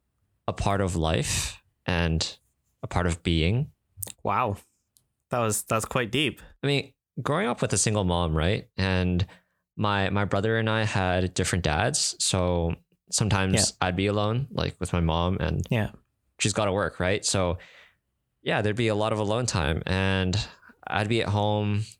a part of life and a part of being. Wow. That was that's quite deep. I mean, growing up with a single mom, right? And my my brother and I had different dads, so sometimes yeah. I'd be alone like with my mom and yeah. She's got to work, right? So yeah, there'd be a lot of alone time and I'd be at home